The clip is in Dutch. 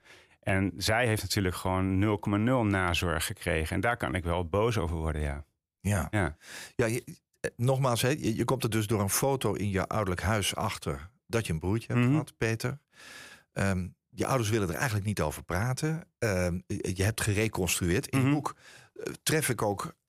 En zij heeft natuurlijk gewoon 0,0 nazorg gekregen. En daar kan ik wel boos over worden. Ja. Ja, ja. ja je, eh, nogmaals, he, je, je komt er dus door een foto in je ouderlijk huis achter dat je een broertje hebt mm-hmm. gehad, Peter. Um, je ouders willen er eigenlijk niet over praten. Um, je hebt gereconstrueerd in het mm-hmm. boek. Uh, tref ik ook